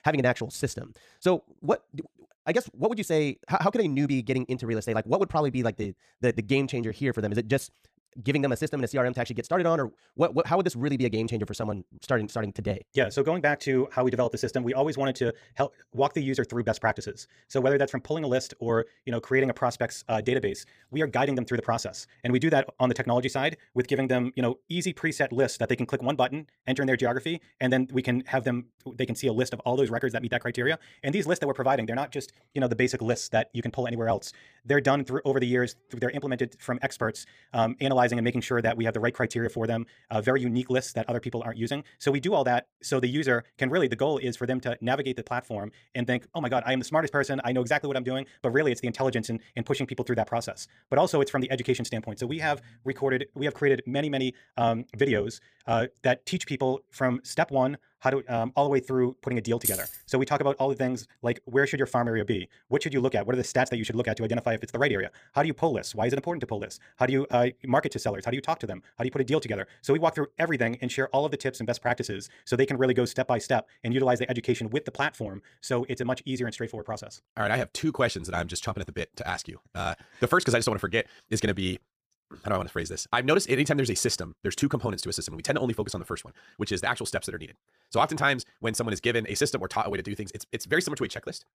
having an actual system. So, what I guess, what would you say? How how could a newbie getting into real estate, like what would probably be like the, the the game changer here for them? Is it just giving them a system and a CRM to actually get started on, or? What, what? How would this really be a game changer for someone starting starting today? Yeah. So going back to how we developed the system, we always wanted to help walk the user through best practices. So whether that's from pulling a list or you know creating a prospects uh, database, we are guiding them through the process, and we do that on the technology side with giving them you know easy preset lists that they can click one button, enter in their geography and then we can have them they can see a list of all those records that meet that criteria and these lists that we're providing they're not just you know the basic lists that you can pull anywhere else they're done through over the years they're implemented from experts um, analyzing and making sure that we have the right criteria for them uh, very unique lists that other people aren't using so we do all that so, the user can really, the goal is for them to navigate the platform and think, oh my God, I am the smartest person. I know exactly what I'm doing. But really, it's the intelligence and in, in pushing people through that process. But also, it's from the education standpoint. So, we have recorded, we have created many, many um, videos uh, that teach people from step one, how to um, all the way through putting a deal together. So, we talk about all the things like where should your farm area be? What should you look at? What are the stats that you should look at to identify if it's the right area? How do you pull lists? Why is it important to pull lists? How do you uh, market to sellers? How do you talk to them? How do you put a deal together? So, we walk through everything and share all of the tips and best practices so they can really go step by step and utilize the education with the platform. So, it's a much easier and straightforward process. All right, I have two questions that I'm just chomping at the bit to ask you. Uh, the first, because I just don't want to forget, is going to be, how do I want to phrase this? I've noticed anytime there's a system, there's two components to a system, and we tend to only focus on the first one, which is the actual steps that are needed. So oftentimes, when someone is given a system or taught a way to do things, it's it's very similar to a checklist.